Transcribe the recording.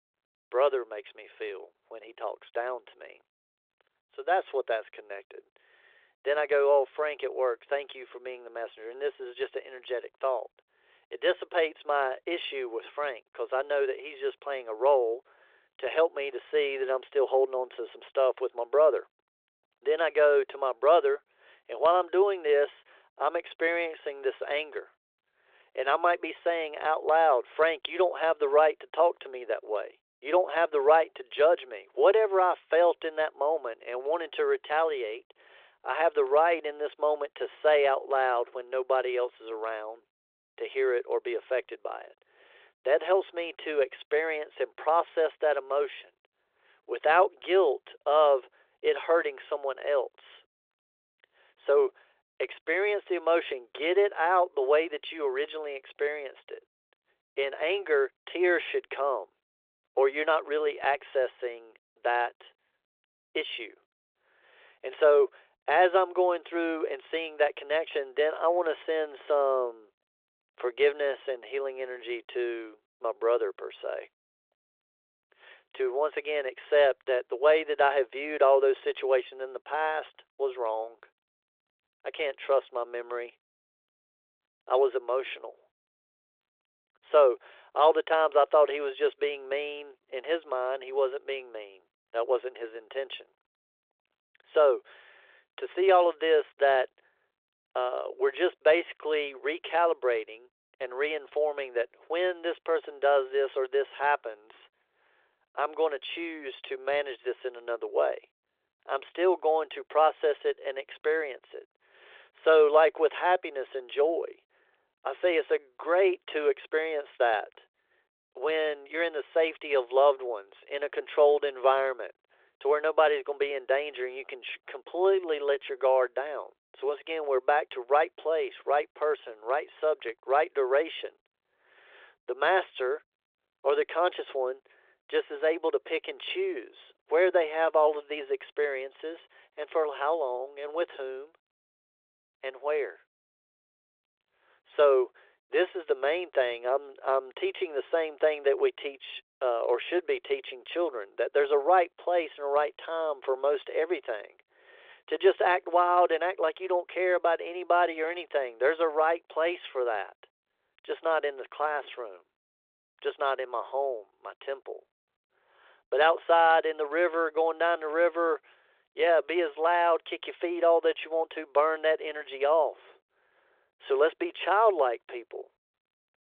brother makes me feel when he talks down to me. So that's what that's connected. Then I go, Oh, Frank at work, thank you for being the messenger. And this is just an energetic thought. It dissipates my issue with Frank because I know that he's just playing a role. To help me to see that I'm still holding on to some stuff with my brother. Then I go to my brother, and while I'm doing this, I'm experiencing this anger. And I might be saying out loud, Frank, you don't have the right to talk to me that way. You don't have the right to judge me. Whatever I felt in that moment and wanted to retaliate, I have the right in this moment to say out loud when nobody else is around to hear it or be affected by it. That helps me to experience and process that emotion without guilt of it hurting someone else. So, experience the emotion, get it out the way that you originally experienced it. In anger, tears should come, or you're not really accessing that issue. And so, as I'm going through and seeing that connection, then I want to send some. Forgiveness and healing energy to my brother, per se. To once again accept that the way that I have viewed all those situations in the past was wrong. I can't trust my memory. I was emotional. So, all the times I thought he was just being mean in his mind, he wasn't being mean. That wasn't his intention. So, to see all of this that. Uh, we're just basically recalibrating and reinforming that when this person does this or this happens, I'm going to choose to manage this in another way. I'm still going to process it and experience it. So like with happiness and joy, I say it's a great to experience that when you're in the safety of loved ones in a controlled environment to where nobody's going to be in danger, and you can completely let your guard down. So once again, we're back to right place, right person, right subject, right duration. The master, or the conscious one, just is able to pick and choose where they have all of these experiences, and for how long, and with whom, and where. So this is the main thing. I'm, I'm teaching the same thing that we teach... Uh, or should be teaching children that there's a right place and a right time for most everything. To just act wild and act like you don't care about anybody or anything, there's a right place for that. Just not in the classroom, just not in my home, my temple. But outside in the river, going down the river, yeah, be as loud, kick your feet all that you want to, burn that energy off. So let's be childlike people.